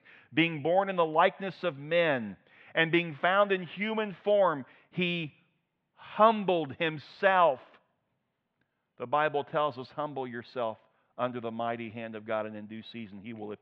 Being born in the likeness of men and being found in human form, he humbled himself. The Bible tells us, humble yourself under the mighty hand of God, and in due season, he will